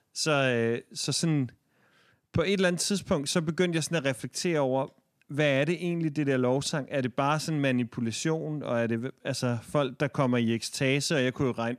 så, øh, så sådan, på et eller andet tidspunkt, så begyndte jeg sådan at reflektere over, hvad er det egentlig, det der lovsang? Er det bare sådan manipulation, og er det altså folk, der kommer i ekstase? Og jeg kunne jo